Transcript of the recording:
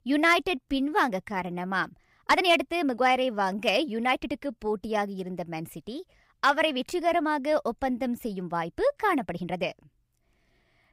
United பின்வாங்க காரணமாம் அதனையடுத்து மெக்வாரை வாங்க யுனைடெடுக்கு போட்டியாக இருந்த மென்சிட்டி அவரை வெற்றிகரமாக ஒப்பந்தம் செய்யும் வாய்ப்பு காணப்படுகின்றது